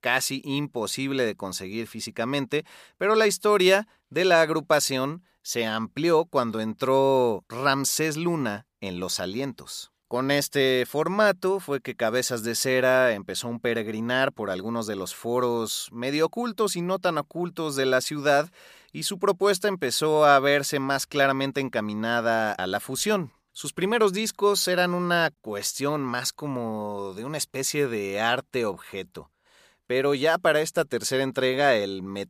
casi imposible de conseguir físicamente, pero la historia de la agrupación se amplió cuando entró Ramsés Luna en los alientos. Con este formato fue que Cabezas de Cera empezó a un peregrinar por algunos de los foros medio ocultos y no tan ocultos de la ciudad y su propuesta empezó a verse más claramente encaminada a la fusión. Sus primeros discos eran una cuestión más como de una especie de arte objeto. Pero ya para esta tercera entrega, el